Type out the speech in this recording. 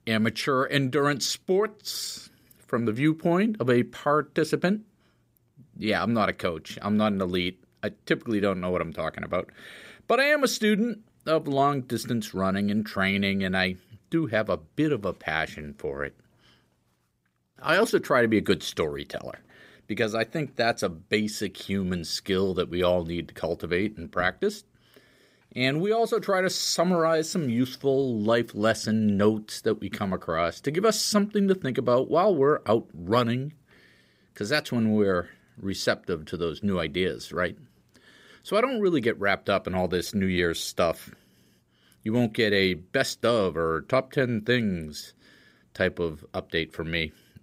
amateur endurance sports from the viewpoint of a participant. Yeah, I'm not a coach. I'm not an elite. I typically don't know what I'm talking about. But I am a student of long distance running and training, and I do have a bit of a passion for it. I also try to be a good storyteller because I think that's a basic human skill that we all need to cultivate and practice. And we also try to summarize some useful life lesson notes that we come across to give us something to think about while we're out running. Because that's when we're receptive to those new ideas, right? So I don't really get wrapped up in all this New Year's stuff. You won't get a best of or top 10 things type of update from me.